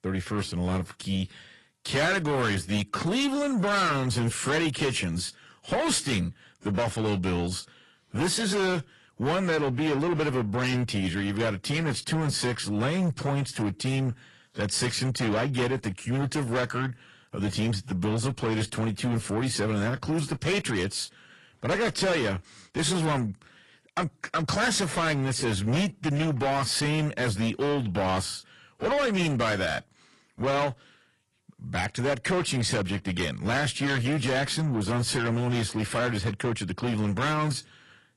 30th, 31st in a lot of key categories. The Cleveland Browns and Freddie Kitchens hosting the Buffalo Bills. This is a one that'll be a little bit of a brain teaser you've got a team that's two and six laying points to a team that's six and two i get it the cumulative record of the teams that the bills have played is 22 and 47 and that includes the patriots but i gotta tell you this is what i'm i'm, I'm classifying this as meet the new boss same as the old boss what do i mean by that well back to that coaching subject again last year hugh jackson was unceremoniously fired as head coach of the cleveland browns